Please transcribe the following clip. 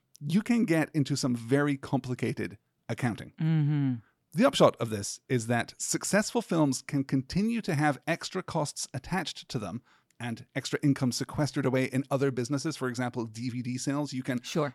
you can get into some very complicated accounting mm-hmm. the upshot of this is that successful films can continue to have extra costs attached to them and extra income sequestered away in other businesses, for example, DVD sales. You can sure.